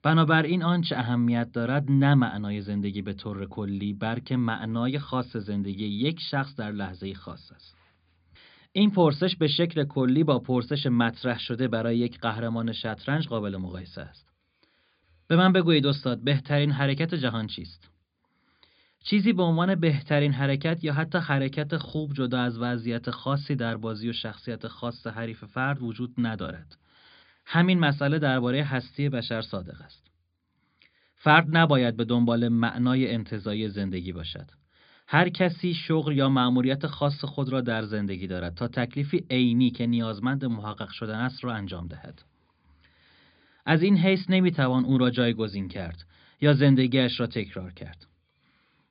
بنابراین آنچه اهمیت دارد نه معنای زندگی به طور کلی برکه معنای خاص زندگی یک شخص در لحظه خاص است. این پرسش به شکل کلی با پرسش مطرح شده برای یک قهرمان شطرنج قابل مقایسه است. به من بگویید استاد بهترین حرکت جهان چیست؟ چیزی به عنوان بهترین حرکت یا حتی حرکت خوب جدا از وضعیت خاصی در بازی و شخصیت خاص حریف فرد وجود ندارد. همین مسئله درباره هستی بشر صادق است. فرد نباید به دنبال معنای انتظای زندگی باشد. هر کسی شغل یا معموریت خاص خود را در زندگی دارد تا تکلیفی عینی که نیازمند محقق شدن است را انجام دهد. از این حیث نمی توان او را جایگزین کرد یا زندگیش را تکرار کرد.